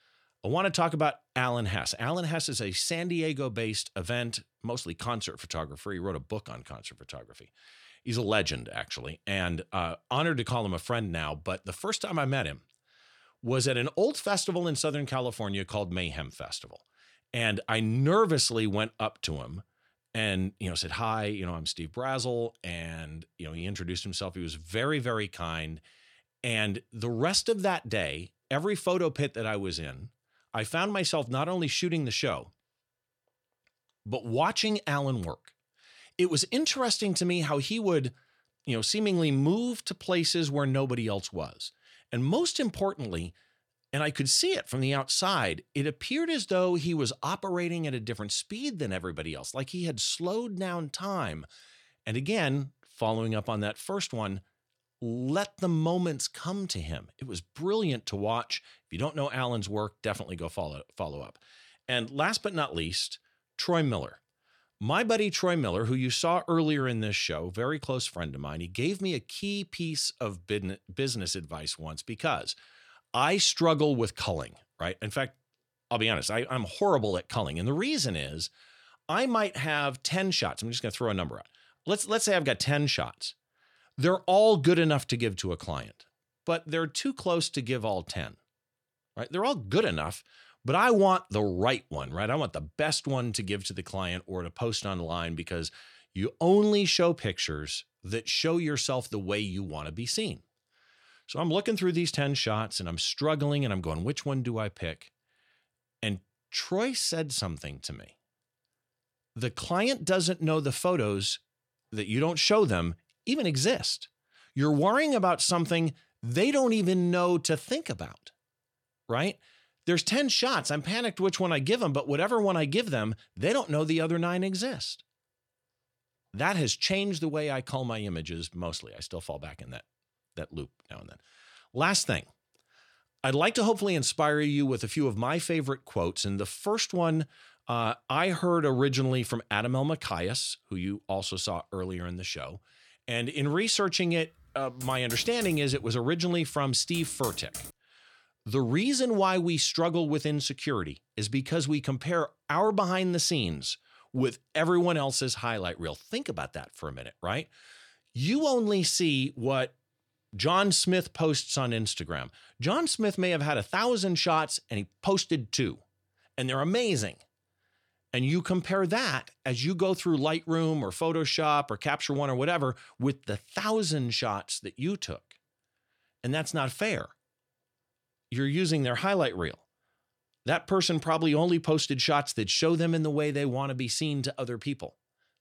I want to talk about Alan Hess. Alan Hess is a San Diego-based event, mostly concert photographer. He wrote a book on concert photography. He's a legend, actually, and uh, honored to call him a friend now, but the first time I met him was at an old festival in Southern California called Mayhem Festival, And I nervously went up to him and you know said, "Hi, you know I'm Steve Brazzle." and you know he introduced himself. He was very, very kind. And the rest of that day, every photo pit that I was in I found myself not only shooting the show, but watching Alan work. It was interesting to me how he would, you know, seemingly move to places where nobody else was. And most importantly, and I could see it from the outside, it appeared as though he was operating at a different speed than everybody else, like he had slowed down time. And again, following up on that first one. Let the moments come to him. It was brilliant to watch. If you don't know Alan's work, definitely go follow, follow up. And last but not least, Troy Miller. My buddy Troy Miller, who you saw earlier in this show, very close friend of mine, he gave me a key piece of business advice once because I struggle with culling, right? In fact, I'll be honest, I, I'm horrible at culling. And the reason is I might have 10 shots. I'm just gonna throw a number out. Let's let's say I've got 10 shots. They're all good enough to give to a client, but they're too close to give all 10. Right? They're all good enough, but I want the right one, right? I want the best one to give to the client or to post online because you only show pictures that show yourself the way you want to be seen. So I'm looking through these 10 shots and I'm struggling and I'm going, which one do I pick? And Troy said something to me. The client doesn't know the photos that you don't show them. Even exist. You're worrying about something they don't even know to think about. Right? There's 10 shots. I'm panicked which one I give them, but whatever one I give them, they don't know the other nine exist. That has changed the way I call my images mostly. I still fall back in that that loop now and then. Last thing. I'd like to hopefully inspire you with a few of my favorite quotes. And the first one uh, I heard originally from Adam L. Macias, who you also saw earlier in the show. And in researching it, uh, my understanding is it was originally from Steve Furtick. The reason why we struggle with insecurity is because we compare our behind the scenes with everyone else's highlight reel. Think about that for a minute, right? You only see what John Smith posts on Instagram. John Smith may have had a thousand shots and he posted two, and they're amazing. And you compare that as you go through Lightroom or Photoshop or Capture One or whatever with the thousand shots that you took. And that's not fair. You're using their highlight reel. That person probably only posted shots that show them in the way they want to be seen to other people.